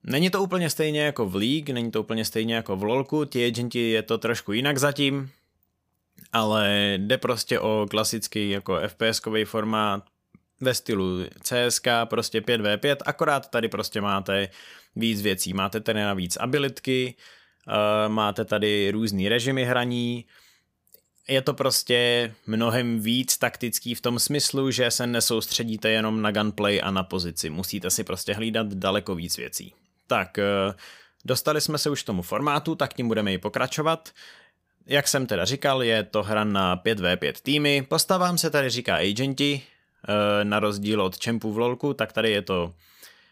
Není to úplně stejně jako v League, není to úplně stejně jako v LoLku, ti agenti je to trošku jinak zatím, ale jde prostě o klasický jako fps kový formát ve stylu CSK, prostě 5v5, akorát tady prostě máte víc věcí. Máte tedy navíc abilitky, uh, máte tady různý režimy hraní. Je to prostě mnohem víc taktický v tom smyslu, že se nesoustředíte jenom na gunplay a na pozici. Musíte si prostě hlídat daleko víc věcí. Tak, uh, dostali jsme se už k tomu formátu, tak tím budeme i pokračovat. Jak jsem teda říkal, je to hra na 5v5 týmy. Postavám se tady říká agenti, uh, na rozdíl od čempů v lolku, tak tady je to